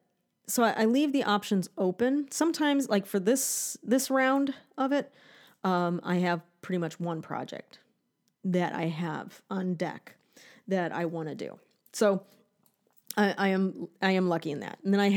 so I leave the options open. Sometimes, like for this this round of it, um, I have pretty much one project that I have on deck that I want to do. So I, I am I am lucky in that. And then I